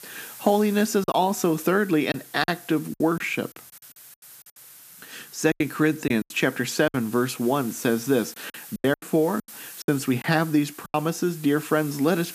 Holiness is also, thirdly, an act of worship. 2 corinthians chapter 7 verse 1 says this therefore since we have these promises dear friends let us